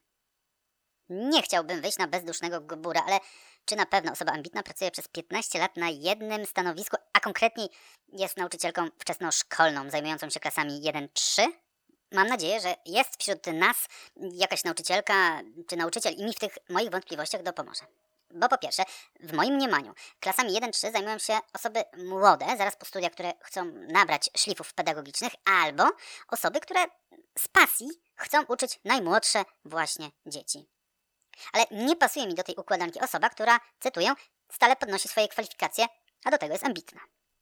Nie chciałbym wyjść na bezdusznego gbura, ale czy na pewno osoba ambitna pracuje przez 15 lat na jednym stanowisku, a konkretniej jest nauczycielką wczesnoszkolną zajmującą się klasami 1-3? Mam nadzieję, że jest wśród nas jakaś nauczycielka czy nauczyciel, i mi w tych moich wątpliwościach dopomoże. Bo po pierwsze, w moim mniemaniu, klasami 1-3 zajmują się osoby młode, zaraz po studiach, które chcą nabrać szlifów pedagogicznych, albo osoby, które z pasji chcą uczyć najmłodsze, właśnie dzieci. Ale nie pasuje mi do tej układanki osoba, która, cytuję, stale podnosi swoje kwalifikacje, a do tego jest ambitna.